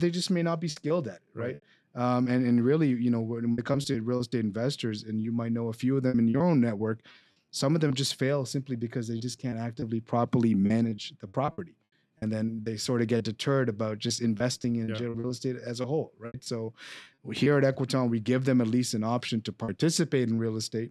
they just may not be skilled at it, right? right. Um, and, and really, you know, when it comes to real estate investors, and you might know a few of them in your own network, some of them just fail simply because they just can't actively properly manage the property and then they sort of get deterred about just investing in yeah. real estate as a whole right so here at equitone we give them at least an option to participate in real